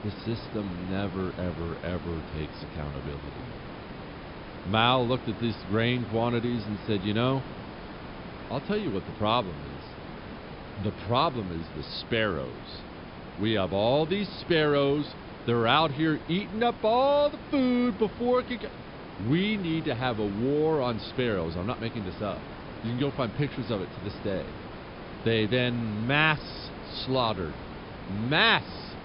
The system never, ever, ever takes accountability. Mal looked at these grain quantities and said, You know, I'll tell you what the problem is. The problem is the sparrows. We have all these sparrows. They're out here eating up all the food before it can ca- We need to have a war on sparrows. I'm not making this up. You can go find pictures of it to this day. They then mass slaughtered, mass